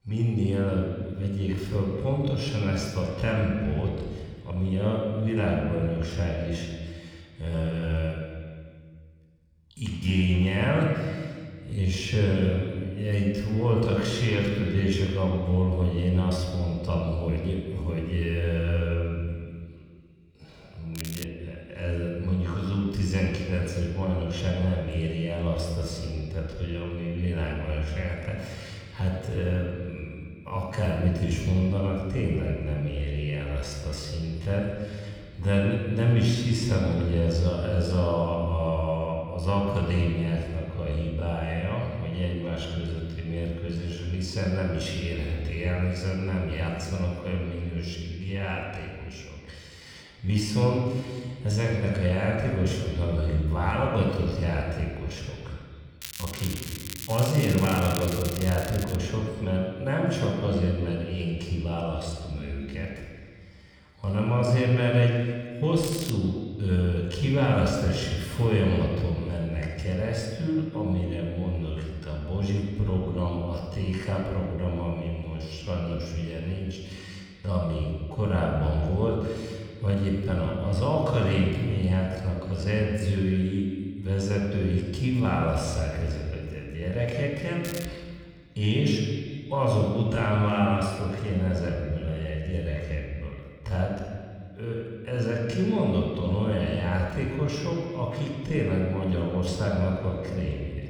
minél előbb vegyék föl pontosan ezt a tempót, ami a világbajnokság is ö, igényel. És ö, ugye itt voltak sértődések abból, hogy én azt mondtam, hogy... hogy ö, mondjuk az U19-es bajnokság nem éri el azt a szintet, hogy ami világbajnokság, hát akármit is mondanak, tényleg nem éri el ezt a szintet, de nem is hiszem, hogy ez, a, ez a, a, az akadémiáknak a hibája, hogy egymás közötti mérkőzésen, hiszen nem is érheti el, hiszen nem játszanak olyan minőségi játékosok. Viszont ezeknek a játékosoknak, akik válogatott játékosok, akik azért válogatott játékosok, mert nem csak azért, mert én kiválasztom őket, hanem azért, mert egy hosszú ö, kiválasztási folyamaton mennek keresztül, amire mondok itt a Bozsik program, a TK program, ami most sajnos ugye nincs, de ami korábban volt, vagy éppen az akadémniáknak az edzői, vezetői kiválasztják ezeket a gyerekeket, és azok után választok én ezekből a gyerekekből. Tehát ezek kimondottan olyan játékosok, akik tényleg Magyarországnak a krémje.